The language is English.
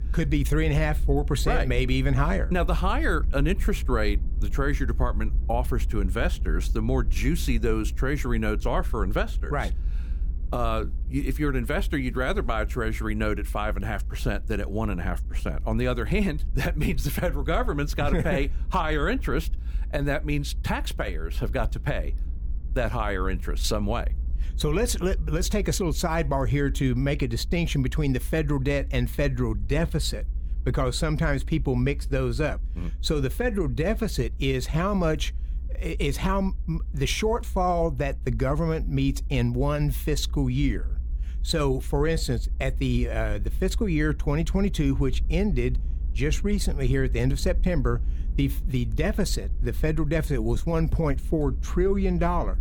could be 3.5 4% right. maybe even higher now the higher an interest rate the treasury department offers to investors the more juicy those treasury notes are for investors right uh, if you're an investor, you'd rather buy a Treasury note at five and a half percent than at one and a half percent. On the other hand, that means the federal government's got to pay higher interest, and that means taxpayers have got to pay that higher interest some way. So let's let, let's take a little sidebar here to make a distinction between the federal debt and federal deficit, because sometimes people mix those up. Mm-hmm. So the federal deficit is how much is how m- the shortfall that the government meets in one fiscal year so for instance at the uh, the fiscal year 2022 which ended just recently here at the end of September the f- the deficit the federal deficit was 1.4 trillion